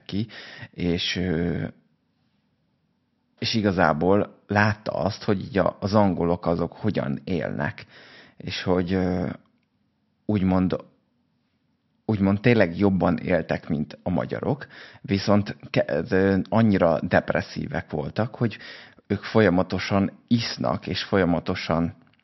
ki, és, és igazából látta azt, hogy így az angolok azok hogyan élnek, és hogy úgymond, Úgymond, tényleg jobban éltek, mint a magyarok, viszont ke- de annyira depresszívek voltak, hogy ők folyamatosan isznak, és folyamatosan